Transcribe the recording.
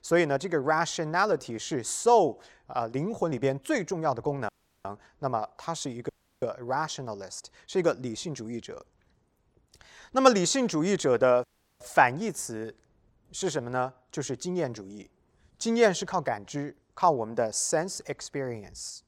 所以呢，这个 rationality 是 soul 啊、呃，灵魂里边最重要的功能。那么，它是一个 rationalist，是一个理性主义者。那么，理性主义者的反义词是什么呢？就是经验主义。经验是靠感知，靠我们的 sense experience，